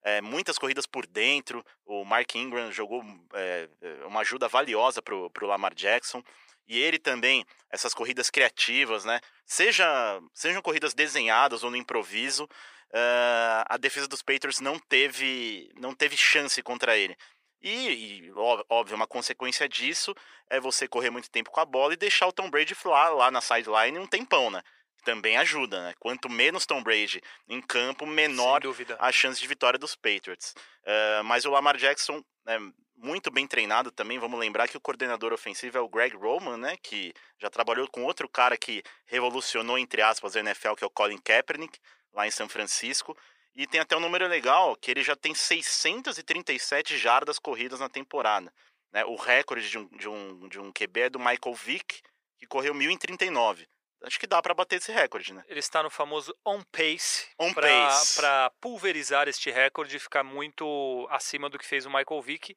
É, muitas corridas por dentro, o Mark Ingram jogou é, uma ajuda valiosa pro, pro Lamar Jackson. E ele também, essas corridas criativas, né? Seja, sejam corridas desenhadas ou no improviso. Uh, a defesa dos Patriots não teve, não teve chance contra ele. E, e, óbvio, uma consequência disso é você correr muito tempo com a bola e deixar o Tom Brady lá, lá na sideline um tempão, né? Também ajuda, né? Quanto menos Tom Brady em campo, menor a chance de vitória dos Patriots. Uh, mas o Lamar Jackson é muito bem treinado também. Vamos lembrar que o coordenador ofensivo é o Greg Roman, né? Que já trabalhou com outro cara que revolucionou, entre aspas, a NFL, que é o Colin Kaepernick, lá em São Francisco. E tem até um número legal, que ele já tem 637 jardas corridas na temporada. Né? O recorde de um, de, um, de um QB é do Michael Vick, que correu 1.039. Acho que dá para bater esse recorde, né? Ele está no famoso on pace. On pra, pace. Para pulverizar este recorde e ficar muito acima do que fez o Michael Vick.